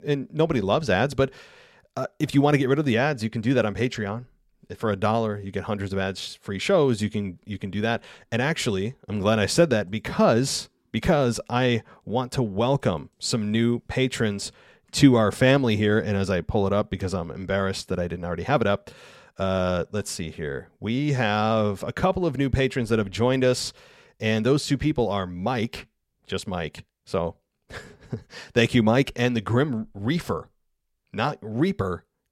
and nobody loves ads. But uh, if you want to get rid of the ads, you can do that on Patreon. For a dollar, you get hundreds of ads free shows, you can you can do that. And actually, I'm glad I said that because, because I want to welcome some new patrons to our family here. And as I pull it up because I'm embarrassed that I didn't already have it up, uh, let's see here. We have a couple of new patrons that have joined us, and those two people are Mike, just Mike, so thank you, Mike, and the Grim Reefer. Not Reaper,